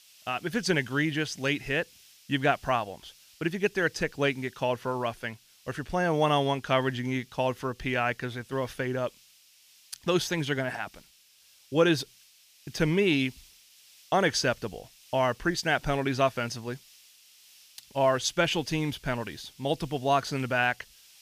uh, if it's an egregious late hit, you've got problems. But if you get there a tick late and get called for a roughing, or if you're playing one on one coverage and you can get called for a PI because they throw a fade up, those things are going to happen. What is, to me, unacceptable are pre snap penalties offensively, are special teams penalties, multiple blocks in the back.